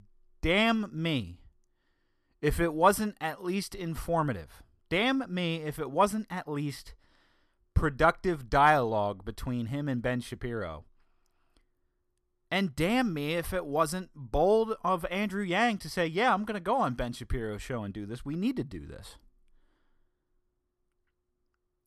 damn me if it wasn't at least informative. Damn me if it wasn't at least productive dialogue between him and Ben Shapiro. And damn me if it wasn't bold of Andrew Yang to say, yeah, I'm going to go on Ben Shapiro's show and do this. We need to do this.